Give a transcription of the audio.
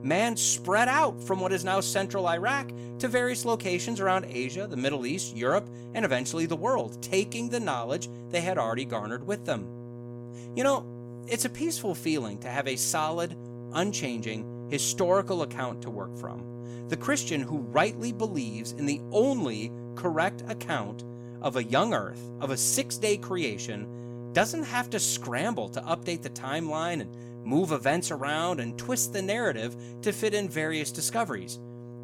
man spread out from what is now central Iraq to various locations around Asia, the Middle East, Europe, and eventually the world, taking the knowledge they had already garnered with them. You know, it's a peaceful feeling to have a solid, unchanging, historical account to work from. The Christian who rightly believes in the only correct account of a young earth of a six-day creation doesn't have to scramble to update the timeline and move events around and twist the narrative to fit in various discoveries